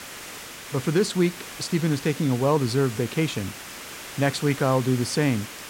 But for this week, Stephen is taking a well-deserved vacation. Next week, I'll do the same.